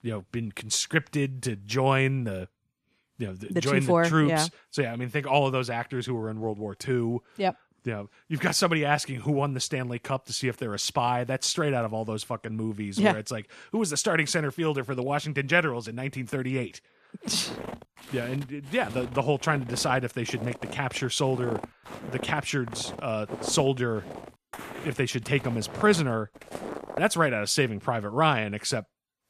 you know, been conscripted to join the, yeah, you know, the join the four. troops. Yeah. So yeah, I mean think all of those actors who were in World War II. Yep. Yeah. You know, you've got somebody asking who won the Stanley Cup to see if they're a spy. That's straight out of all those fucking movies yep. where it's like who was the starting center fielder for the Washington Generals in nineteen thirty eight. Yeah, and yeah, the, the whole trying to decide if they should make the capture soldier the captured uh, soldier if they should take him as prisoner, that's right out of saving Private Ryan, except